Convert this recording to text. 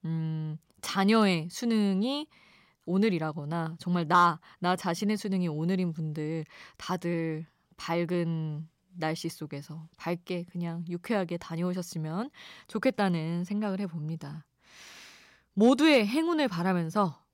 자녀의 수능이 오늘이라거나, 정말 나, 나 자신의 수능이 오늘인 분들, 다들 밝은, 날씨 속에서 밝게, 그냥 유쾌하게 다녀오셨으면 좋겠다는 생각을 해봅니다. 모두의 행운을 바라면서